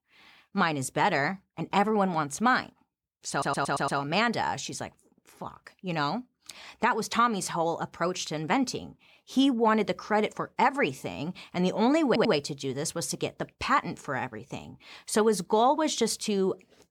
Mine is better and everyone wants mine. So Amanda, she's like, fuck, you know? That was Tommy's whole approach to inventing. He wanted the credit for everything and the only way to do this was to get the patent for everything. So his goal was just to